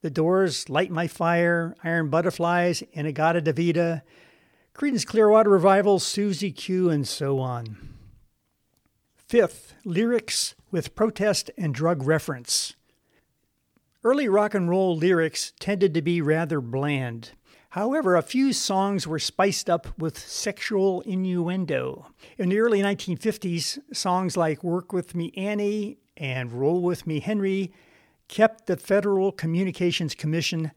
the doors light my fire iron butterflies and agata devita creedence clearwater revival susie q and so on fifth lyrics with protest and drug reference Early rock and roll lyrics tended to be rather bland. However, a few songs were spiced up with sexual innuendo. In the early 1950s, songs like Work With Me Annie and Roll With Me Henry kept the Federal Communications Commission